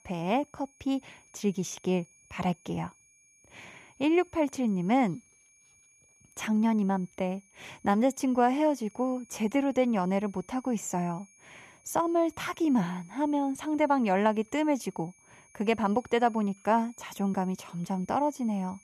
커피 즐기시길 바랄게요. 1687님은 작년 이맘때 남자친구와 헤어지고 제대로 된 연애를 못하고 있어요. 썸을 타기만 하면 상대방 연락이 뜸해지고 그게 반복되다 보니까 자존감이 점점 떨어지네요.